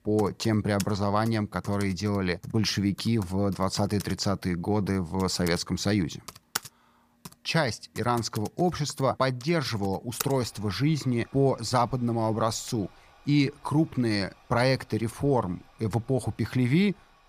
по тем преобразованиям, которые делали большевики в 20-30-е годы в Советском Союзе часть иранского общества поддерживала устройство жизни по западному образцу. И крупные проекты реформ в эпоху Пехлеви,